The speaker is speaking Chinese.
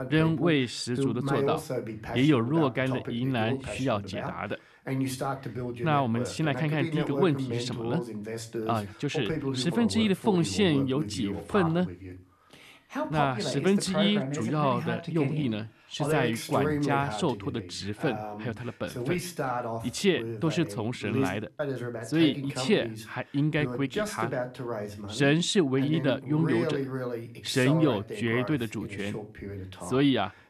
仍未十足的做到，也有若干的疑难需要解答的。那我们先来看看第一个问题是什么呢？啊、呃，就是十分之一的奉献有几份呢？那十分之一主要的用意呢，是在于管家受托的职份，还有他的本分，一切都是从神来的，所以一切还应该归给他。神是唯一的拥有者，神有绝对的主权，所以啊